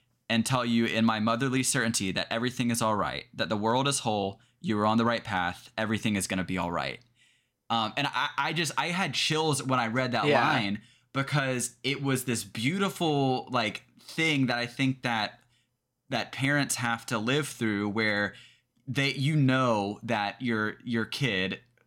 and tell you in my motherly certainty that everything is alright that the world is whole you are on the right path everything is going to be alright um, and I, I just i had chills when i read that yeah. line because it was this beautiful like thing that i think that that parents have to live through where they you know that your your kid